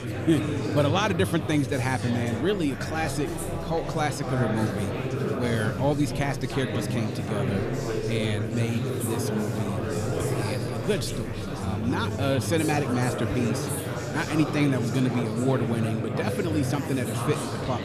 but a lot of different things that happened, man. Really a classic, cult classic of a movie where all these cast of characters came together and made this movie up. And a good story. Um, not a cinematic masterpiece, not anything that was gonna be award winning, but definitely something that is fit into pop